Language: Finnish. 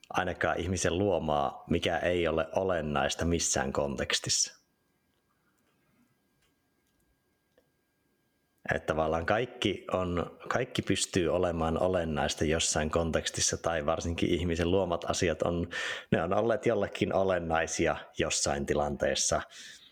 ainakaan ihmisen luomaa, mikä ei ole olennaista missään kontekstissa? Että tavallaan kaikki, on, kaikki pystyy olemaan olennaista jossain kontekstissa tai varsinkin ihmisen luomat asiat, on, ne on olleet jollekin olennaisia jossain tilanteessa.